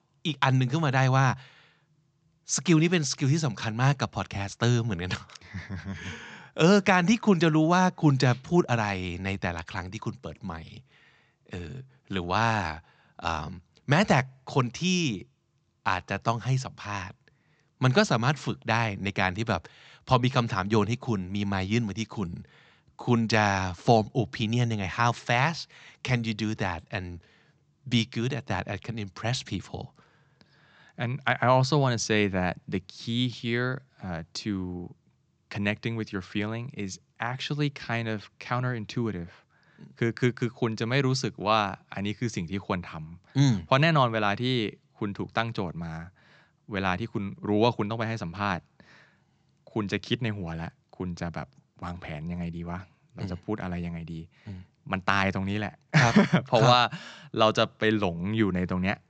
อีกอันหนึ่งขึ้นมาได้ว่าสกิลนี้เป็นสกิลที่สำคัญมากกับพอดแคสเตอร์เหมือนกัน เออการที่คุณจะรู้ว่าคุณจะพูดอะไรในแต่ละครั้งที่คุณเปิดใหม่ออหรือว่าแม้แต่คนที่อาจจะต้องให้สัมภาษณ์มันก็สามารถฝึกได้ในการที่แบบพอมีคำถามโยนให้คุณมีไมยื่นมาที่คุณคุณจะ form opinion ยังไง how fast can you do that and be good at that and can impress people and I also want to say that the key here uh, to connecting with your feeling is actually kind of counterintuitive คือคือคือคุณจะไม่รู้สึกว่าอันนี้คือสิ่งที่ควรทำํำเพราะแน่นอนเวลาที่คุณถูกตั้งโจทย์มาเวลาที่คุณรู้ว่าคุณต้องไปให้สัมภาษณ์คุณจะคิดในหัวแล้วคุณจะแบบวางแผนยังไงดีวะเราจะพูดอะไรยังไงดีม,มันตายตรงนี้แหละครับ เพราะรรว่าเราจะไปหลงอยู่ในตรงเนี้ย